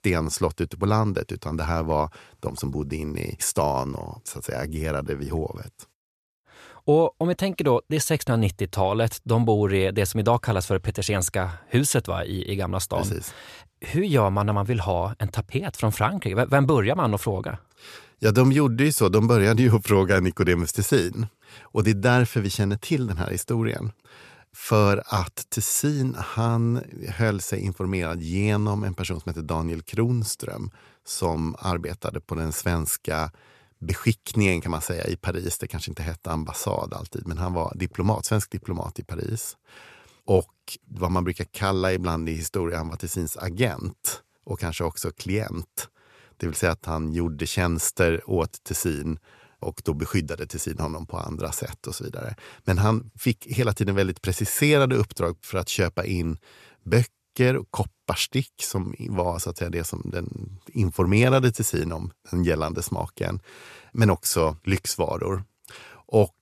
ute på landet, utan det här var de som bodde inne i stan och så att säga, agerade vid hovet. Och Om vi tänker då, det är 1690-talet, de bor i det som idag kallas för det Petersenska huset I, i Gamla stan. Precis. Hur gör man när man vill ha en tapet från Frankrike? V- vem börjar man att fråga? Ja, de gjorde ju så. De började ju att fråga Nicodemus Tessin. Och det är därför vi känner till den här historien. För att Tessin, han höll sig informerad genom en person som heter Daniel Kronström som arbetade på den svenska beskickningen, kan man säga, i Paris. Det kanske inte hette ambassad alltid, men han var diplomat. Svensk diplomat i Paris. Och vad man brukar kalla ibland i historien, var Tessins agent och kanske också klient. Det vill säga att han gjorde tjänster åt Tessin och då beskyddade Tessin honom på andra sätt. och så vidare. Men han fick hela tiden väldigt preciserade uppdrag för att köpa in böcker, och kopparstick som var så att säga, det som den informerade Tessin om den gällande smaken. Men också lyxvaror. Och